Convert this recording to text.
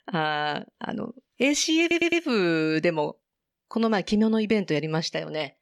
あ、はい、あ,ーあの A.C.F でもこの前着物イベントやりましたよね